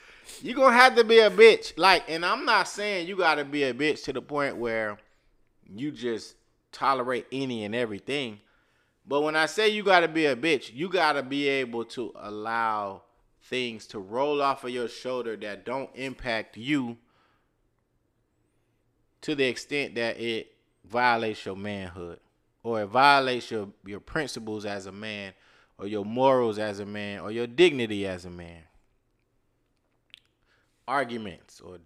you're gonna have to be a bitch like and i'm not saying you gotta be a bitch to the point where you just tolerate any and everything but when i say you gotta be a bitch you gotta be able to allow things to roll off of your shoulder that don't impact you to the extent that it violates your manhood or it violates your your principles as a man or your morals as a man or your dignity as a man Arguments or